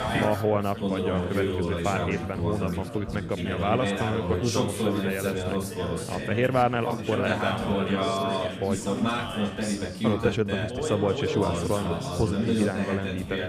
ma, holnap, vagy a következő pár hétben, hónapban fogjuk megkapni a választ, hanem amikor húzamosabb ideje lesznek a Fehérvárnál, akkor lehet elmondani azt, hogy adott esetben Huszti Szabolcs és Juhász Roland pozitív irányba